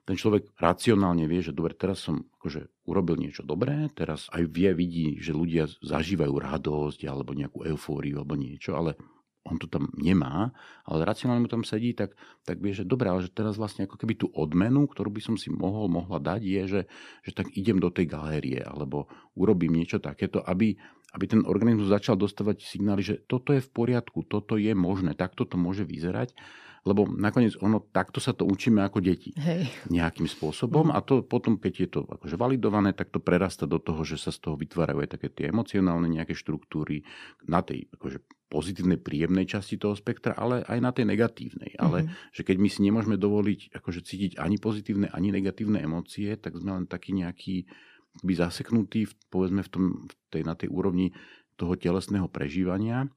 ten človek racionálne vie, že dobre, teraz som že urobil niečo dobré, teraz aj vie, vidí, že ľudia zažívajú radosť alebo nejakú eufóriu alebo niečo, ale on to tam nemá, ale racionálne mu tam sedí, tak vie, tak že dobre, ale že teraz vlastne ako keby tú odmenu, ktorú by som si mohol mohla dať, je, že, že tak idem do tej galérie alebo urobím niečo takéto, aby, aby ten organizmus začal dostávať signály, že toto je v poriadku, toto je možné, tak toto môže vyzerať. Lebo nakoniec ono, takto sa to učíme ako deti Hej. nejakým spôsobom mhm. a to potom, keď je to akože, validované, tak to prerasta do toho, že sa z toho vytvárajú aj také tie emocionálne nejaké štruktúry na tej akože, pozitívnej, príjemnej časti toho spektra, ale aj na tej negatívnej. Mhm. Ale že keď my si nemôžeme dovoliť akože, cítiť ani pozitívne, ani negatívne emócie, tak sme len takí nejakí zaseknutí v, povedzme, v tom, v tej, na tej úrovni toho telesného prežívania.